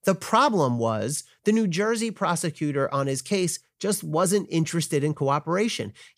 The problem was the New Jersey prosecutor on his case just wasn't interested in cooperation.